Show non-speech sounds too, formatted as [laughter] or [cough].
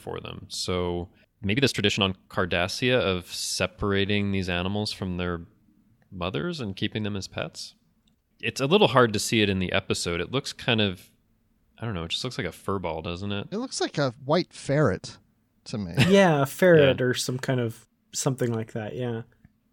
for them. So Maybe this tradition on Cardassia of separating these animals from their mothers and keeping them as pets. It's a little hard to see it in the episode. It looks kind of I don't know, it just looks like a fur ball, doesn't it? It looks like a white ferret to me. Yeah, a ferret [laughs] yeah. or some kind of something like that, yeah.